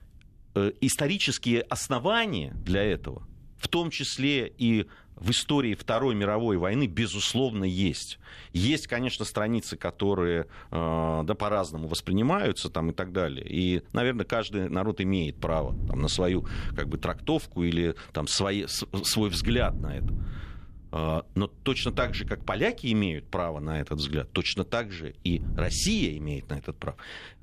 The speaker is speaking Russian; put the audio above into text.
исторические основания для этого, в том числе и в истории Второй мировой войны, безусловно, есть. Есть, конечно, страницы, которые да, по-разному воспринимаются там, и так далее. И, наверное, каждый народ имеет право там, на свою как бы, трактовку или там, свои, свой взгляд на это. Но точно так же, как поляки имеют право на этот взгляд, точно так же и Россия имеет